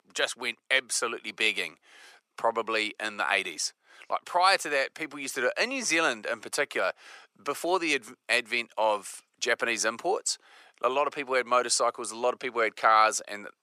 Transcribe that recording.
just went absolutely begging, probably in the eighties. Like prior to that, people used to do, in New Zealand in particular, before the advent of Japanese imports, a lot of people had motorcycles, a lot of people had cars, and